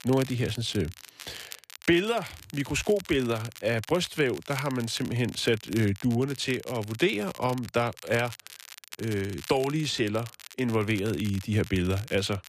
nogle af de her sådan øh, billeder, mikroskopbilleder af brystvæv, der har man simpelthen sat øh, duerne til at vurdere, om der er øh, dårlige celler involveret i de her billeder, altså